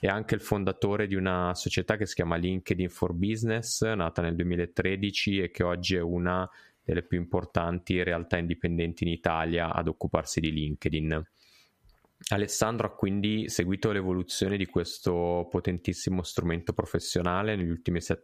È anche il fondatore di una società che si chiama LinkedIn for Business, nata nel 2013 e che oggi è una delle più importanti realtà indipendenti in Italia ad occuparsi di LinkedIn. Alessandro ha quindi seguito l'evoluzione di questo potentissimo strumento professionale negli ultimi